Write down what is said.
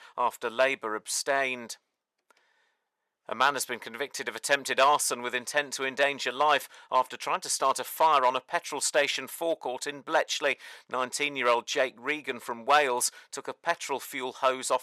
after Labour abstained. A man has been convicted of attempted arson with intent to endanger life after trying to start a fire on a petrol station forecourt in Bletchley. 19 year old Jake Regan from Wales took a petrol fuel hose